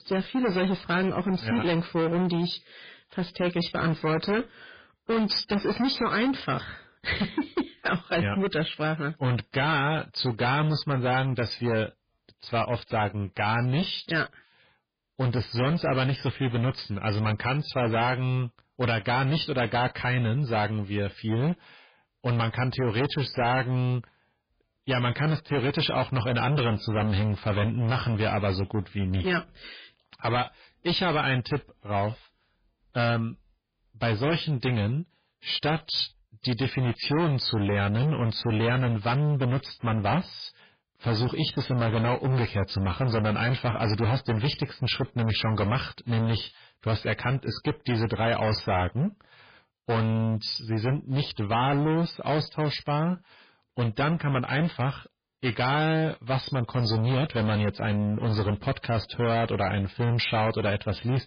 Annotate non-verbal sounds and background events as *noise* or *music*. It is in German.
sehr viele solche Fragen auch im Seedlink-Forum, die ich fast täglich beantworte. Und das ist nicht so einfach. *laughs* auch als ja. Muttersprache. Und gar, zu gar muss man sagen, dass wir zwar oft sagen gar nicht ja. und es sonst aber nicht so viel benutzen. Also man kann zwar sagen, oder gar nicht oder gar keinen sagen wir viel. Und man kann theoretisch sagen, ja, man kann es theoretisch auch noch in anderen Zusammenhängen verwenden, machen wir aber so gut wie nie. Ja. Aber ich habe einen Tipp, Rauf. Ähm, bei solchen Dingen, statt die Definition zu lernen und zu lernen, wann benutzt man was, versuche ich das immer genau umgekehrt zu machen, sondern einfach, also du hast den wichtigsten Schritt nämlich schon gemacht, nämlich du hast erkannt, es gibt diese drei Aussagen und sie sind nicht wahllos austauschbar. Und dann kann man einfach, egal was man konsumiert, wenn man jetzt einen, unseren Podcast hört oder einen Film schaut oder etwas